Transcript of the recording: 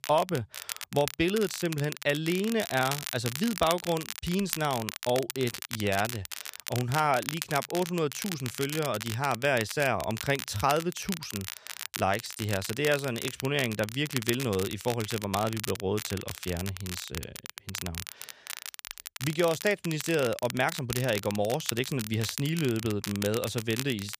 oppe, hvor billedet simpelthen alene er, altså hvid baggrund, pigens navn og et hjerte. Og hun har lige knap 800.000 følgere, og de har hver især omkring 30.000 likes de her, så det er altså en eksponering, der virkelig vil noget i forhold til, hvor meget vi bliver rådet til at fjerne hendes, øh, hendes navn. Vi gjorde statsministeriet opmærksom på det her i går morges, så det er ikke sådan, at vi har sniløbet den med, og så